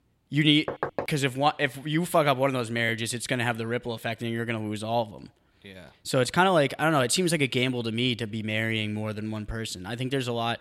You need because if one if you fuck up one of those marriages, it's going to have the ripple effect, and you're going to lose all of them. Yeah. So it's kind of like I don't know. It seems like a gamble to me to be marrying more than one person. I think there's a lot